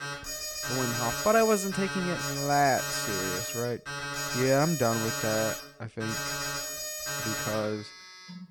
the wim hof but i wasn't taking it that serious right yeah i'm done with that i think because